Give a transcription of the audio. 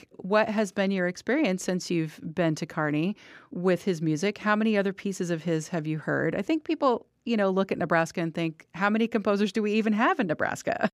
What has been your experience since you've been to Kearney with his music? How many other pieces of his have you heard? I think people, you know, look at Nebraska and think, how many composers do we even have in Nebraska?